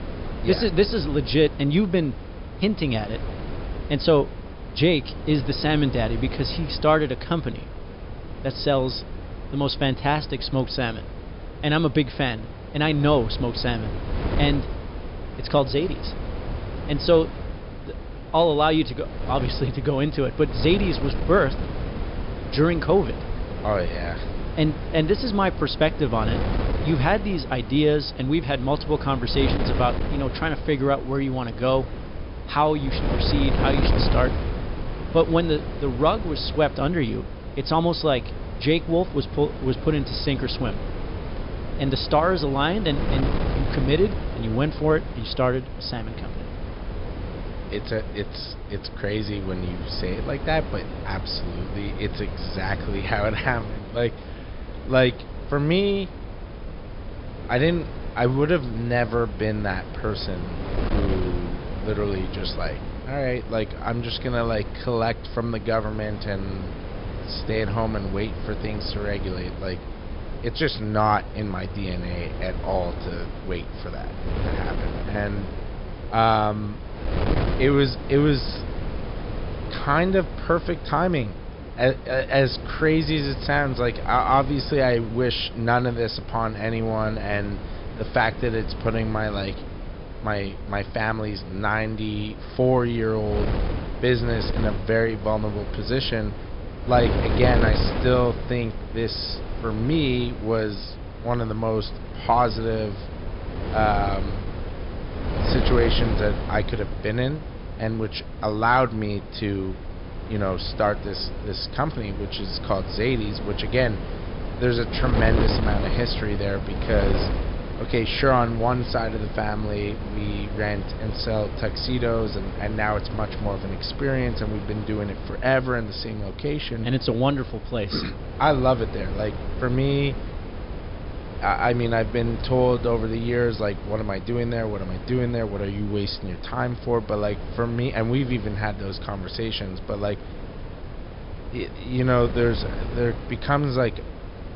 Yeah. This is this is legit and you've been hinting at it. And so Jake is the salmon daddy because he started a company that sells the most fantastic smoked salmon. And I'm a big fan, and I know smoked salmon, and it's called Zadies. And so I'll allow you to go, obviously, to go into it. But Zadie's was birthed during COVID. Oh yeah. And and this is my perspective on it. You've had these ideas, and we've had multiple conversations about you know trying to figure out where you want to go, how you should proceed, how you should start. But when the the rug was swept under you, it's almost like Jake Wolf was pu- was put into sink or swim, and the stars aligned, and and you committed, and you went for it, and you started a salmon company it's a it's it's crazy when you say it like that but absolutely it's exactly how it happened like like for me i didn't i would have never been that person who literally just like all right like i'm just going to like collect from the government and stay at home and wait for things to regulate like it's just not in my dna at all to wait for that to happen and um it was it was kind of perfect timing as, as crazy as it sounds like obviously I wish none of this upon anyone and the fact that it's putting my like my my family's 94 year old business in a very vulnerable position like again, I still think this for me was one of the most positive um, situations that I could have been in. And which allowed me to, you know, start this this company, which is called Zadies, which again, there's a tremendous amount of history there because okay, sure, on one side of the family we rent and sell tuxedos and, and now it's much more of an experience and we've been doing it forever in the same location. And it's a wonderful place. I love it there. Like for me i mean i've been told over the years like what am i doing there what am i doing there what are you wasting your time for but like for me and we've even had those conversations but like it, you know there's there becomes like